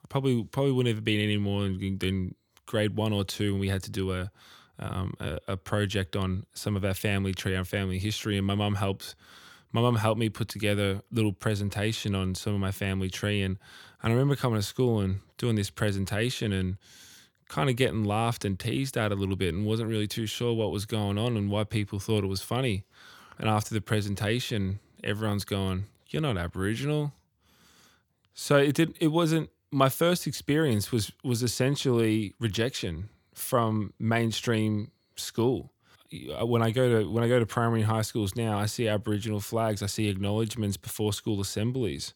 probably probably wouldn't have been any more than grade one or two when we had to do a um, a, a project on some of our family tree, our family history and my mum helped me put together a little presentation on some of my family tree and, and I remember coming to school and doing this presentation and kind of getting laughed and teased at a little bit and wasn't really too sure what was going on and why people thought it was funny and after the presentation, everyone's going, you're not Aboriginal. So it did, it wasn't, my first experience was was essentially rejection from mainstream school when i go to when i go to primary and high schools now i see aboriginal flags i see acknowledgements before school assemblies